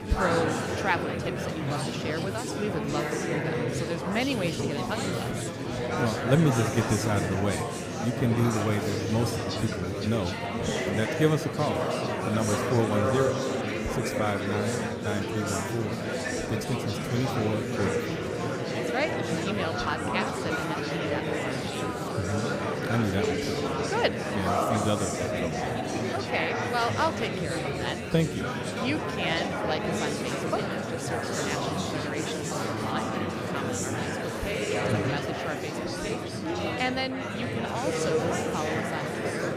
pro travel tips that you'd love to share with us, we would love to hear them. So, there's many ways to get in touch with us. You well, know, let me just get this out of the way. You can do the way that most people know, and that's give us a call. The number is 410 659 9314. The extension is 2444. That's right. You can email podcasts at nfb.org. Mm-hmm. I knew that one too. Good. Yeah, it's these others that throw me off. Okay. Well, I'll take care of them then. Thank you. You can like us on Facebook. Just search for National Federation of the Blind, and you can comment on our Facebook page or send mm-hmm. a message to our Facebook page. And then you can also follow us on Twitter